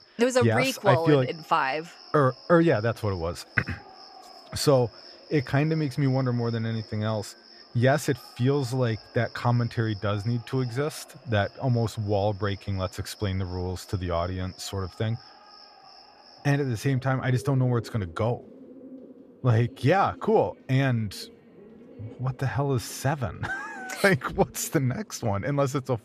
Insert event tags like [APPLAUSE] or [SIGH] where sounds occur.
it was a yes, requel feel in, like, in five. Or or yeah, that's what it was. [CLEARS THROAT] so it kind of makes me wonder more than anything else. Yes, it feels like that commentary does need to exist. That almost wall-breaking. Let's explain the rules to the audience, sort of thing. And at the same time, I just don't know where it's going to go. Like yeah, cool. And what the hell is seven? [LAUGHS] Like what's the next one? Unless it's a